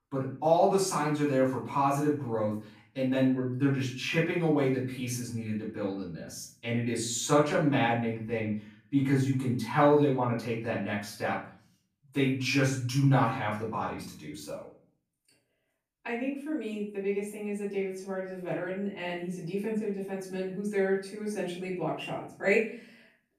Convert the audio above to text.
but all the signs are there for positive growth and then we're, they're just chipping away the pieces needed to build in this and it is such a maddening thing because you can tell they want to take that next step they just do not have the bodies to do so. I think for me the biggest thing is that David Savard is a veteran and he's a defensive defenseman who's there to essentially block shots, right?